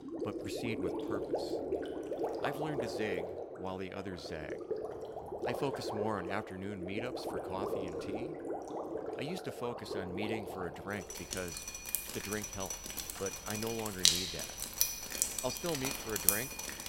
but proceed with purpose. I've learned to zig while the others zag. I focus more on afternoon meetups for coffee and tea. I used to focus on meeting for a drink because the drink helped. But I no longer need that. I'll still meet for a drink,